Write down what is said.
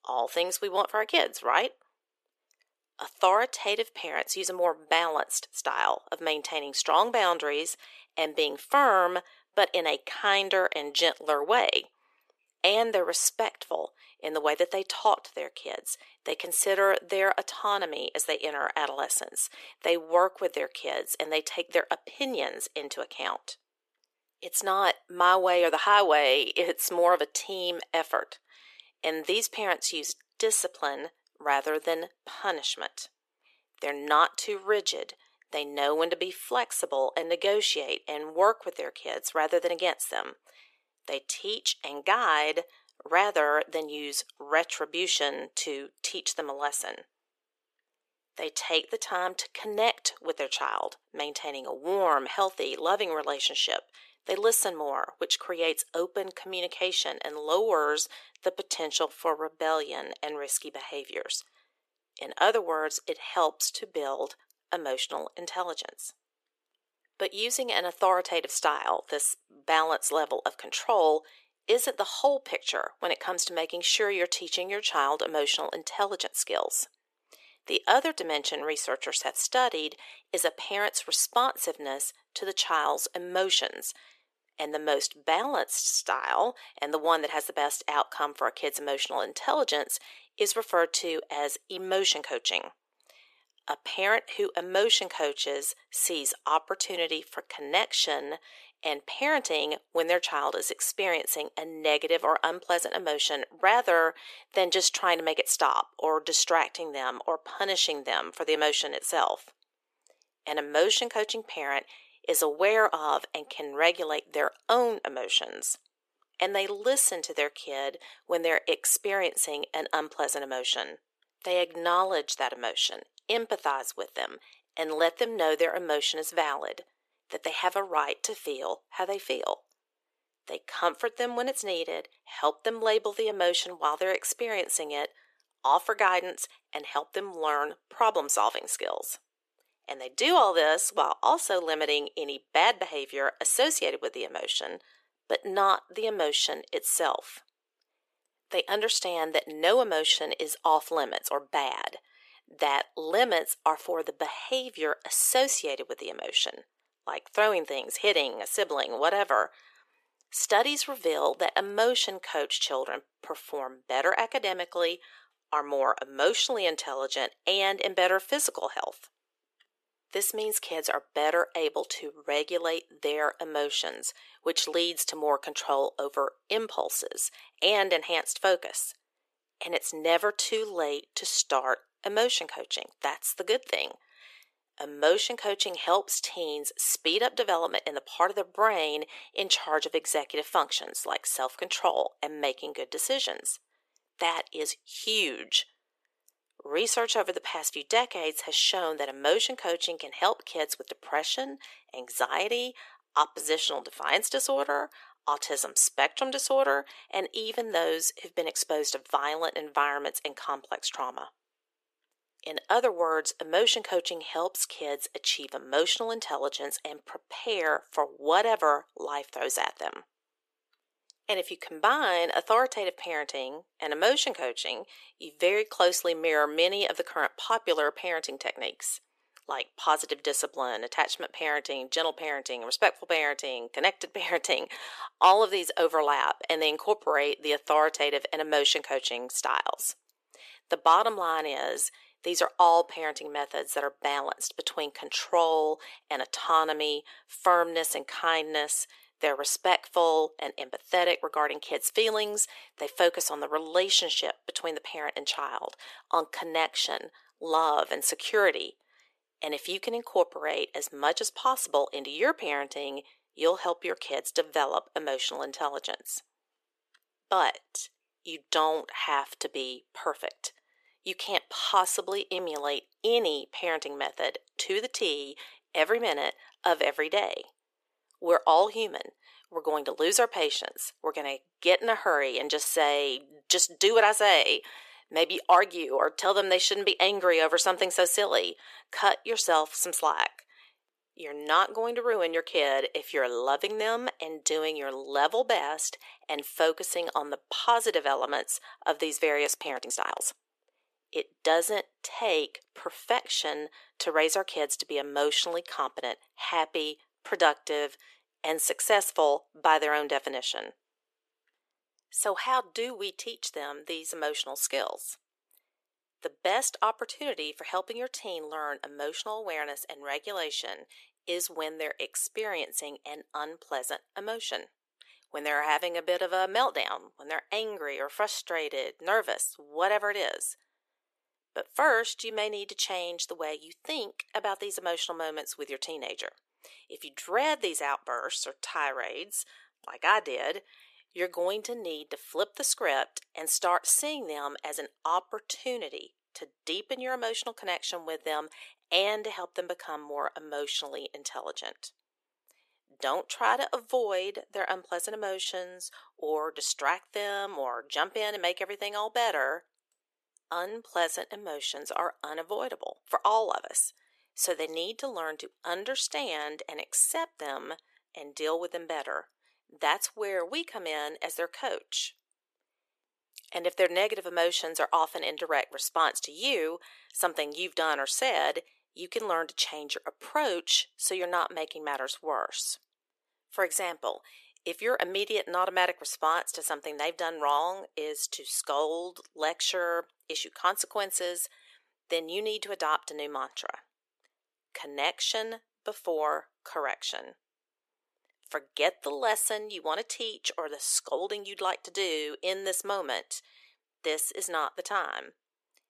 All things we want for our kids, right? Authoritative parents use a more balanced style of maintaining strong boundaries and being firm, but in a kinder and gentler way. And they're respectful in the way that they talk to their kids. They consider their autonomy as they enter adolescence. They work with their kids and they take their opinions into account. It's not my way or the highway. It's more of a team effort. And these parents use discipline rather than punishment. They're not too rigid. They know when to be flexible and negotiate and work with their kids rather than against them. They teach and guide rather than use retribution to teach them a lesson. They take the time to connect with their child, maintaining a warm, healthy, loving relationship. They listen more, which creates open communication and lowers the potential for rebellion and risky behaviors. In other words, it helps to build emotional intelligence. But using an authoritative style, this balanced level of control, isn't the whole picture when it comes to making sure you're teaching your child emotional intelligence skills. The other dimension researchers have studied is a parent's responsiveness to the child's emotions. And the most balanced style, and the one that has the best outcome for a kid's emotional intelligence, is referred to as emotion coaching. A parent who emotion coaches sees opportunity for connection and parenting when their child is experiencing a negative or unpleasant emotion rather than just trying to make it stop or distracting them or punishing them for the emotion itself. An emotion coaching parent. Is aware of and can regulate their own emotions. And they listen to their kid when they're experiencing an unpleasant emotion. They acknowledge that emotion, empathize with them, and let them know their emotion is valid, that they have a right to feel how they feel. They comfort them when it's needed, help them label the emotion while they're experiencing it, offer guidance, and help them learn problem solving skills. And they do all this while also limiting any bad behavior associated with the emotion, but not the emotion itself. They understand that no emotion is off limits or bad, that limits are for the behavior associated with the emotion, like throwing things, hitting a sibling, whatever. Studies reveal that emotion coach children perform better academically, are more emotionally intelligent, and in better physical health this means kids are better able to regulate their emotions which leads to more control over impulses and enhanced focus and it's never too late to start emotion coaching that's the good thing emotion coaching helps teens speed up development in the part of the brain in charge of executive functions like self-control and making good decisions that is huge Research over the past few decades has shown that emotion coaching can help kids with depression, anxiety, oppositional defiance disorder, autism spectrum disorder, and even those who've been exposed to violent environments and complex trauma. In other words, emotion coaching helps kids achieve emotional intelligence and prepare for whatever life throws at them. And if you combine authoritative parenting and emotion coaching, you very closely mirror many of the current popular parenting techniques like positive discipline, attachment parenting, gentle parenting, respectful parenting, connected parenting. All of these overlap and they incorporate the authoritative and emotion coaching styles. The bottom line is these are all parenting methods that are balanced between control and autonomy, firmness and kindness, they're respectful and empathetic regarding kids' feelings. They focus on the relationship between the parent and child, on connection, love, and security. And if you can incorporate as much as possible into your parenting, you'll help your kids develop emotional intelligence. But you don't have to be perfect. You can't possibly emulate any parenting method to the T every minute of every day. We're all human. We're going to lose our patience. We're going to get in a hurry and just say, just do what I say. Maybe argue or tell them they shouldn't be angry over something so silly. Cut yourself some slack. You're not going to ruin your kid if you're loving them and doing your level best and focusing on the positive elements of these various parenting styles. It doesn't take perfection to raise our kids to be emotionally competent, happy, productive, and successful by their own definition. So, how do we teach them these emotional skills? The best opportunity for helping your teen learn emotional awareness and regulation is when they're experiencing an unpleasant emotion. When they're having a bit of a meltdown, when they're angry or frustrated, nervous, whatever it is. But first, you may need to change the way you think about these emotional moments with your teenager. If you dread these outbursts or tirades, like I did, you're going to need to flip the script and start seeing them as an opportunity to deepen your emotional connection with them and to help them become more emotionally intelligent. Don't try to avoid their unpleasant emotions or distract them or jump in and make everything all better. Unpleasant emotions are unavoidable for all of us. So, they need to learn to understand and accept them and deal with them better. That's where we come in as their coach. And if their negative emotions are often in direct response to you, something you've done or said, you can learn to change your approach so you're not making matters worse. For example, if your immediate and automatic response to something they've done wrong is to scold, lecture, issue consequences, then you need to adopt a new mantra. Connection before correction. Forget the lesson you want to teach or the scolding you'd like to do in this moment. This is not the time.